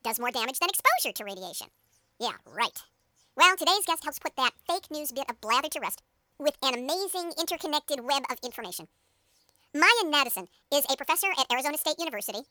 does more damage than exposure to radiation yeah right. well today's guest helps put that fake news bit of blather to rest with an amazing interconnected web of information maya nadison is a professor at arizona state university.